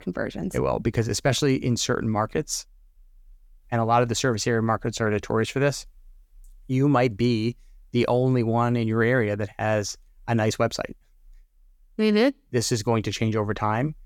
it will because especially in certain markets and a lot of the service area markets are notorious for this you might be the only one in your area that has a nice website Maybe. this is going to change over time